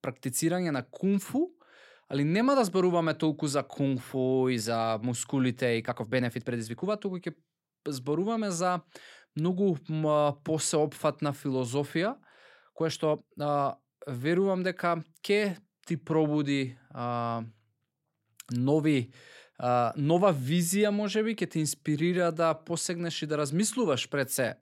практицирање на кунгфу, Али нема да зборуваме толку за кунг и за мускулите и каков бенефит предизвикува, туку ќе зборуваме за многу посеопфатна филозофија која што а, верувам дека ќе ти пробуди а, нови а, нова визија можеби ќе те инспирира да посегнеш и да размислуваш пред се